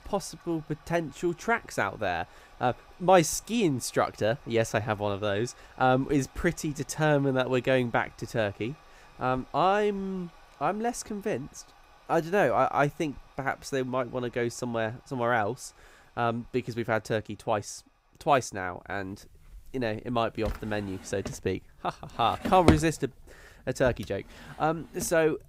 possible potential tracks out there. Uh, my ski instructor, yes, I have one of those, um, is pretty determined that we're going back to Turkey um i'm i'm less convinced i don't know i i think perhaps they might want to go somewhere somewhere else um because we've had turkey twice twice now and you know it might be off the menu so to speak ha ha ha can't resist a, a turkey joke um so